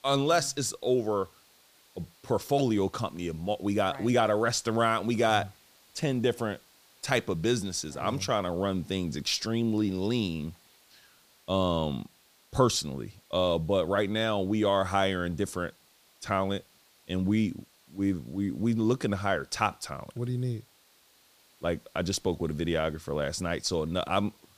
unless it's over a portfolio company. We got. Right. We got a restaurant. We yeah. got ten different type of businesses. Right. I'm trying to run things extremely lean, um, personally. Uh, but right now we are hiring different talent, and we we we we looking to hire top talent. What do you need? Like I just spoke with a videographer last night. So no, I'm